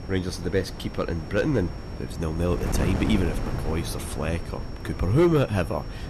Rangers are the best keeper in Britain and it was nil-nil at the time, but even if McCoys or Fleck or Cooper, whoever